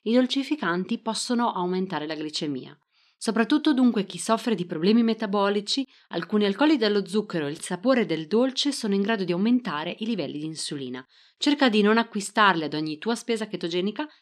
i dolcificanti possono aumentare la glicemia. Soprattutto dunque chi soffre di problemi metabolici, alcuni alcoli dello zucchero e il sapore del dolce sono in grado di aumentare i livelli di insulina. Cerca di non acquistarli ad ogni tua spesa chetogenica